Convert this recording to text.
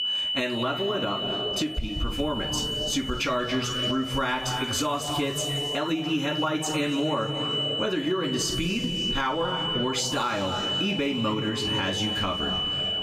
and level it up to peak performance. Superchargers, roof racks, exhaust kits, LED headlights, and more. Whether you're into speed, power, or style, eBay Motors has you covered.